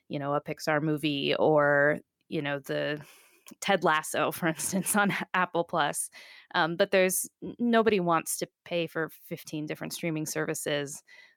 you know, a Pixar movie or, you know, the Ted Lasso, for instance, on Apple Plus. Um, but there's nobody wants to pay for 15 different streaming services.